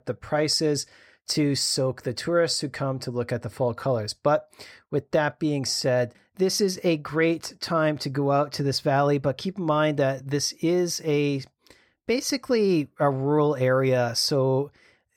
the prices to soak the tourists who come to look at the fall colors. But with that being said, this is a great time to go out to this valley. But keep in mind that this is a basically a rural area. So